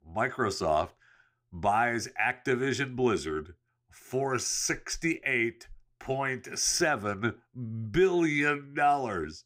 Microsoft buys Activision Blizzard for $68.7 billion.